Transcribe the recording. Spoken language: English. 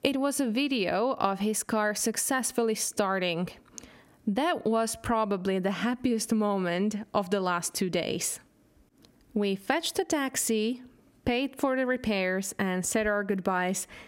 It was a video of his car successfully starting. That was probably the happiest moment of the last two days. We fetched a taxi, paid for the repairs and said our goodbyes.